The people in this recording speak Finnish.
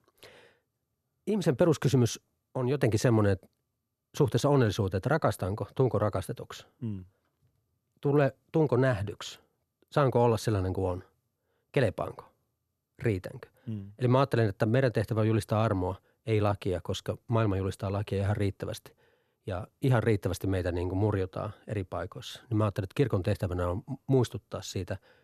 Ihmisen peruskysymys on jotenkin semmoinen, että suhteessa onnellisuuteen, että rakastanko, tunko rakastetuksi. Mm. Tule, tunko nähdyksi. Saanko olla sellainen kuin on. Kelepanko. riitänkö. Mm. Eli mä ajattelen, että meidän tehtävä on julistaa armoa, ei lakia, koska maailma julistaa lakia ihan riittävästi. Ja ihan riittävästi meitä niin murjutaan eri paikoissa. Niin mä ajattelen, että kirkon tehtävänä on muistuttaa siitä